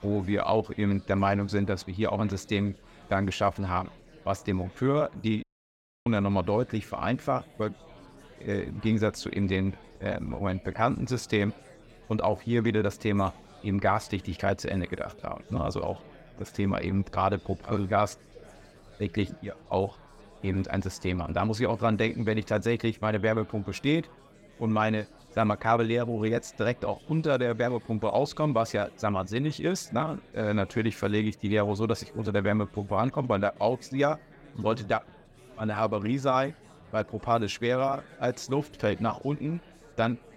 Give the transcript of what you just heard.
wo wir auch eben der Meinung sind, dass wir hier auch ein System dann geschaffen haben, was dem Monteur die Installation ja nochmal deutlich vereinfacht, über, äh, im Gegensatz zu eben dem äh, um im Moment bekannten System und auch hier wieder das Thema eben Gasdichtigkeit zu Ende gedacht haben. Ne? Also auch das Thema eben gerade Propangas wirklich hier auch eben ein System Und Da muss ich auch dran denken, wenn ich tatsächlich meine Wärmepumpe steht und meine, sagen wir mal, jetzt direkt auch unter der Wärmepumpe auskommen, was ja, sagen mal, sinnig ist, na? äh, natürlich verlege ich die Leerrohre so, dass ich unter der Wärmepumpe rankomme, weil der auch mhm. sollte da eine Herberie sein, weil Propade schwerer als Luft fällt nach unten, dann